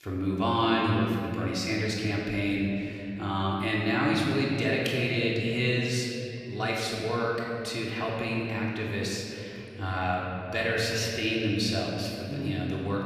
for Move On. He worked for the Bernie Sanders campaign, uh, and now he's really dedicated his life's work to helping activists uh, better sustain themselves for the, mm-hmm. you know the